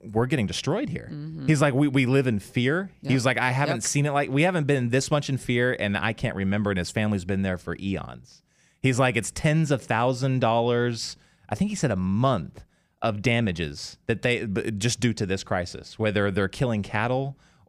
we're getting destroyed here." Mm-hmm. He's like, "We we live in fear." Yep. He was like, "I haven't yep. seen it like we haven't been this much in fear, and I can't remember." And his family's been there for eons. He's like, "It's tens of thousand dollars." I think he said a month of damages that they just due to this crisis, whether they're killing cattle